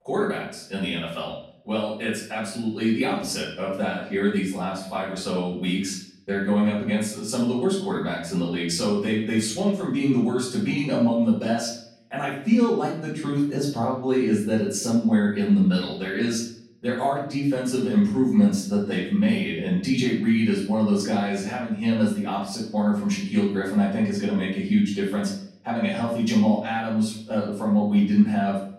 quarterbacks in the nfl well, it's absolutely the opposite of that here these last 5 or so weeks. They're going up against some of the worst quarterbacks in the league. So they they've swung from being the worst to being among the best, and I feel like the truth is probably is that it's somewhere in the middle. There is there are defensive improvements that they've made, and DJ Reed is one of those guys, having him as the opposite corner from Shaquille Griffin, I think is going to make a huge difference. Having a healthy Jamal Adams uh, from what we didn't have